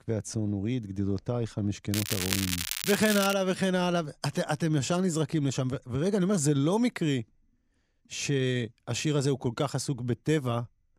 הצאן, וראי את גדידותיך משכנות הרועים. וכן הלאה, וכן הלאה, את, אתם ישר נזרקים לשם. ורגע, אני אומר, זה לא מקרי שהשיר הזה הוא כל כך עסוק בטבע,